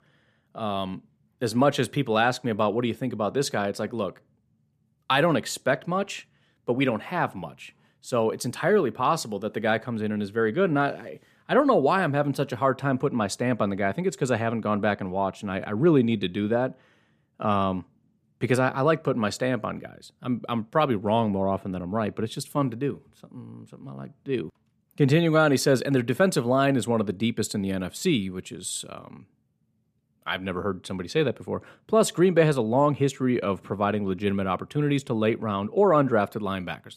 Um, as much as people ask me about what do you think about this guy, it's like, look, I don't expect much, but we don't have much, so it's entirely possible that the guy comes in and is very good. And I. I I don't know why I'm having such a hard time putting my stamp on the guy. I think it's because I haven't gone back and watched, and I, I really need to do that, um, because I, I like putting my stamp on guys. I'm I'm probably wrong more often than I'm right, but it's just fun to do. Something something I like to do. Continuing on, he says, and their defensive line is one of the deepest in the NFC, which is um, I've never heard somebody say that before. Plus, Green Bay has a long history of providing legitimate opportunities to late round or undrafted